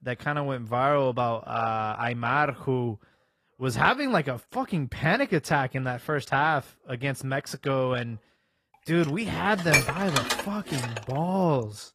that kind of went viral about uh aymar who was having like a fucking panic attack in that first half against mexico and dude we had them by the fucking balls